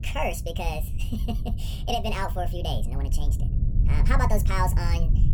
cursed because it had been out for a few days and no one had changed it. Um, how about those piles on